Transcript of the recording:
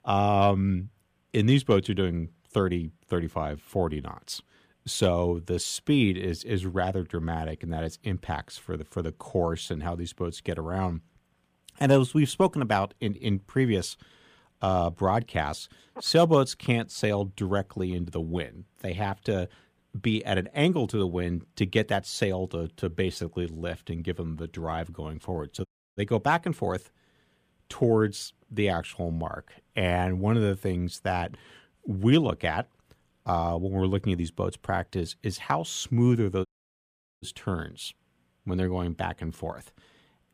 um in these boats you're doing 30 35 40 knots so the speed is is rather dramatic and that has impacts for the for the course and how these boats get around and as we've spoken about in in previous uh, broadcasts. Sailboats can't sail directly into the wind. They have to be at an angle to the wind to get that sail to to basically lift and give them the drive going forward. So they go back and forth towards the actual mark. And one of the things that we look at uh, when we're looking at these boats practice is how smooth are those turns when they're going back and forth.